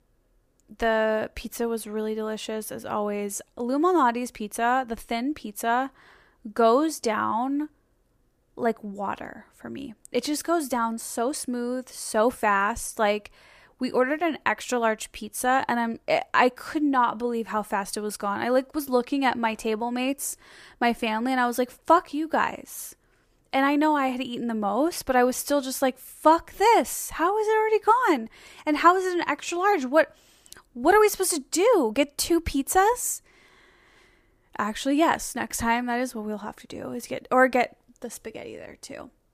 the pizza was really delicious as always. Lulunati's pizza, the thin pizza, goes down like water for me. It just goes down so smooth, so fast. Like we ordered an extra large pizza, and I'm it, I could not believe how fast it was gone. I like was looking at my tablemates, my family, and I was like, "Fuck you guys." And I know I had eaten the most, but I was still just like, "Fuck this! How is it already gone? And how is it an extra large? What What are we supposed to do? Get two pizzas? Actually, yes. next time that is what we'll have to do is get or get the spaghetti there too.